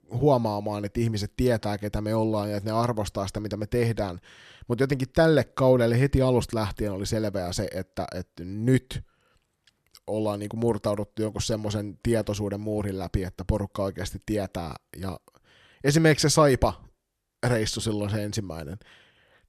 huomaamaan, että ihmiset tietää, ketä me ollaan ja että ne arvostaa sitä, mitä me tehdään. Mutta jotenkin tälle kaudelle heti alusta lähtien oli selveä se, että, että nyt ollaan niinku murtauduttu jonkun semmoisen tietoisuuden muurin läpi, että porukka oikeasti tietää. Ja esimerkiksi se saipa reissu silloin se ensimmäinen.